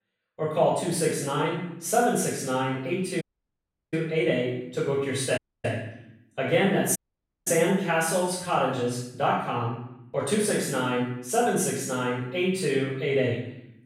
or call 269 769 8288 to book your stay. Again, that's sandcastlescottages.com or 269 769 8288.